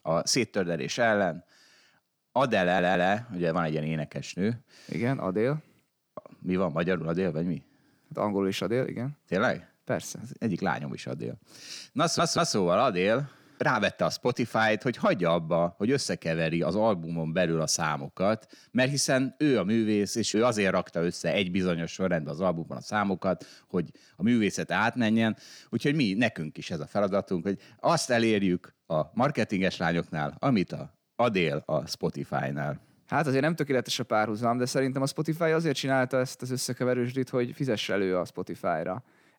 a széttördelés ellen. Adele, ugye van egy ilyen énekesnő. Igen, Adél. Mi van, magyarul Adél, vagy mi? Hát Angolul is Adél, igen. Tényleg? Persze, ez egyik lányom is Adél. Na szóval Adél rávette a Spotify-t, hogy hagyja abba, hogy összekeveri az albumon belül a számokat, mert hiszen ő a művész, és ő azért rakta össze egy bizonyos sorrendben az albumon a számokat, hogy a művészet átmenjen, úgyhogy mi, nekünk is ez a feladatunk, hogy azt elérjük a marketinges lányoknál, amit a Adél a Spotify-nál. Hát azért nem tökéletes a párhuzam, de szerintem a Spotify azért csinálta ezt az összekeverősdit, hogy fizesse elő a Spotify-ra.